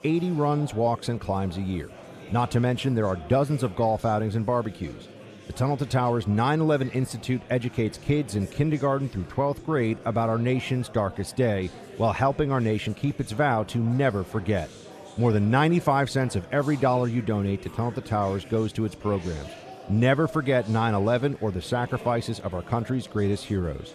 80 runs, walks, and climbs a year. Not to mention, there are dozens of golf outings and barbecues. The Tunnel to Towers 9-11 Institute educates kids in kindergarten through 12th grade about our nation's darkest day while helping our nation keep its vow to never forget. More than 95 cents of every dollar you donate to Tunnel to Towers goes to its programs. Never forget 9-11 or the sacrifices of our country's greatest heroes.